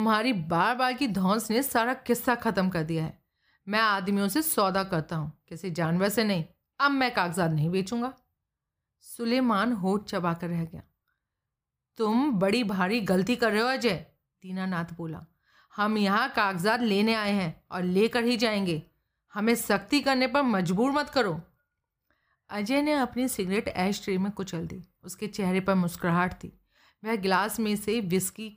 बार बार की धौंस ने सारा किस्सा खत्म कर दिया है मैं आदमियों से सौदा करता हूं किसी जानवर से नहीं अब मैं कागजात नहीं बेचूंगा सुलेमान होठ चबाकर रह गया तुम बड़ी भारी गलती कर रहे हो अजय दीनानाथ बोला हम यहां कागजात लेने आए हैं और लेकर ही जाएंगे हमें सख्ती करने पर मजबूर मत करो अजय ने अपनी सिगरेट एस्ट्री में कुचल दी उसके चेहरे पर मुस्कुराहट थी वह ग्लास में से विस्की